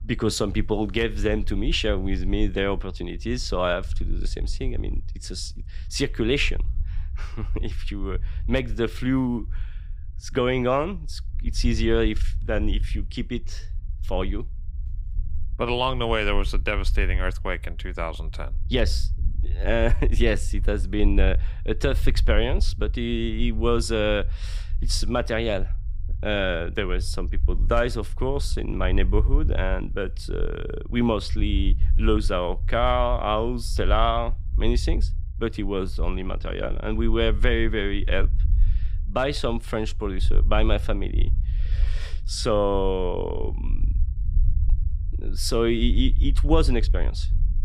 Because some people gave them to me, share with me their opportunities. So I have to do the same thing. I mean, it's a c- circulation. if you make the flu going on, it's, it's easier if, than if you keep it for you. But along the way, there was a devastating earthquake in 2010. Yes. Uh, yes. It has been a, a tough experience, but it, it was, a, it's material. Uh, there were some people who died, of course, in my neighborhood, and but uh, we mostly lose our car, house, cellar, many things. But it was only material, and we were very, very helped by some French producer, by my family. So, so it, it was an experience.